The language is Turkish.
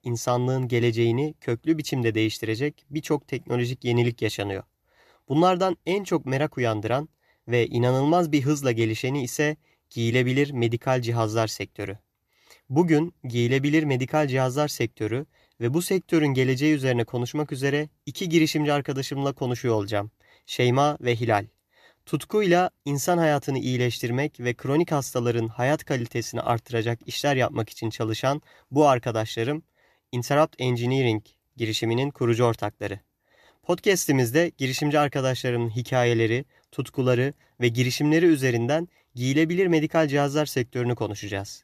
insanlığın geleceğini köklü biçimde değiştirecek birçok teknolojik yenilik yaşanıyor. Bunlardan en çok merak uyandıran ve inanılmaz bir hızla gelişeni ise giyilebilir medikal cihazlar sektörü. Bugün giyilebilir medikal cihazlar sektörü ve bu sektörün geleceği üzerine konuşmak üzere iki girişimci arkadaşımla konuşuyor olacağım. Şeyma ve Hilal. Tutkuyla insan hayatını iyileştirmek ve kronik hastaların hayat kalitesini artıracak işler yapmak için çalışan bu arkadaşlarım Interrupt Engineering girişiminin kurucu ortakları. Podcast'imizde girişimci arkadaşlarımın hikayeleri, tutkuları ve girişimleri üzerinden giyilebilir medikal cihazlar sektörünü konuşacağız.